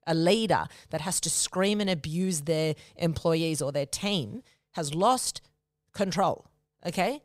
a leader that has to scream and abuse their employees or their team has lost Control, okay?